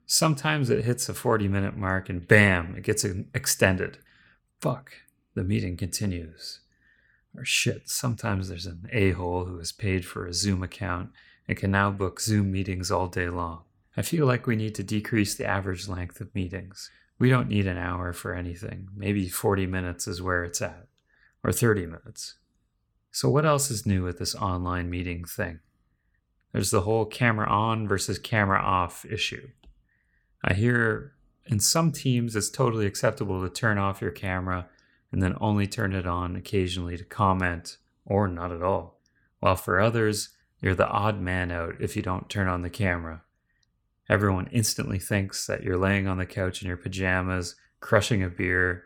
sometimes it hits a 40 minute mark and bam, it gets extended. Fuck. The meeting continues. Or shit, sometimes there's an a hole who has paid for a Zoom account and can now book Zoom meetings all day long. I feel like we need to decrease the average length of meetings. We don't need an hour for anything. Maybe 40 minutes is where it's at, or 30 minutes. So, what else is new with this online meeting thing? There's the whole camera on versus camera off issue. I hear in some teams it's totally acceptable to turn off your camera. And then only turn it on occasionally to comment, or not at all. While for others, you're the odd man out if you don't turn on the camera. Everyone instantly thinks that you're laying on the couch in your pajamas, crushing a beer,